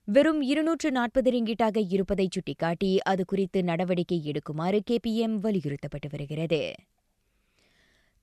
வெறும் இருநூற்று நாற்பது இருப்பதைச் இருப்பதை சுட்டிக்காட்டி அது குறித்து நடவடிக்கை எடுக்குமாறு கே பி எம் வலியுறுத்தப்பட்டு வருகிறது